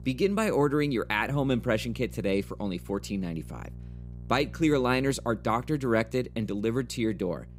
begin by ordering your at-home impression kit today for only $14.95 bite clear aligners are doctor directed and delivered to your door